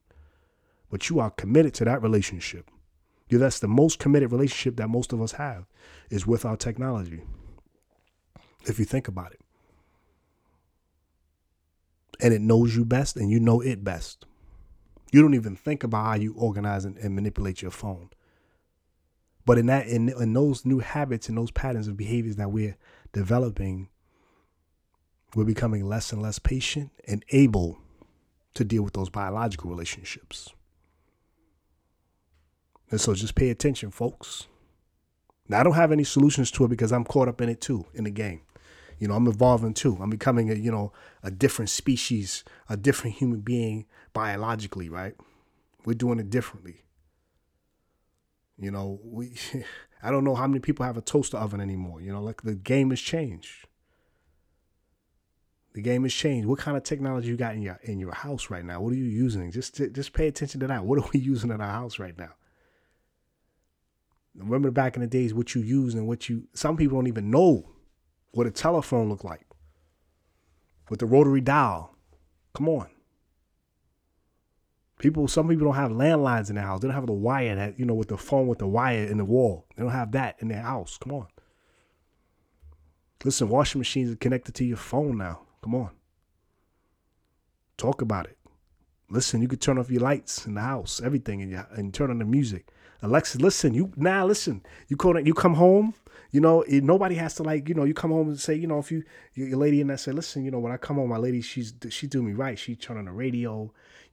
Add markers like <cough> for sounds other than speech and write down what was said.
But you are committed to that relationship. That's the most committed relationship that most of us have is with our technology. If you think about it. And it knows you best and you know it best you don't even think about how you organize and, and manipulate your phone but in that in, in those new habits and those patterns of behaviors that we're developing we're becoming less and less patient and able to deal with those biological relationships and so just pay attention folks now i don't have any solutions to it because i'm caught up in it too in the game you know i'm evolving too i'm becoming a you know a different species a different human being biologically right we're doing it differently you know we <laughs> i don't know how many people have a toaster oven anymore you know like the game has changed the game has changed what kind of technology you got in your in your house right now what are you using just to, just pay attention to that what are we using in our house right now remember back in the days what you used and what you some people don't even know what a telephone look like. With the rotary dial. Come on. People, some people don't have landlines in their house. They don't have the wire that, you know, with the phone with the wire in the wall. They don't have that in their house. Come on. Listen, washing machines are connected to your phone now. Come on. Talk about it. Listen, you could turn off your lights in the house, everything, in your, and turn on the music. Alexis, listen, you, now nah, listen, you, call, you come home, you know, nobody has to like, you know, you come home and say, you know, if you, your lady and I say, listen, you know, when I come home, my lady, she's, she do me right. She turn on the radio,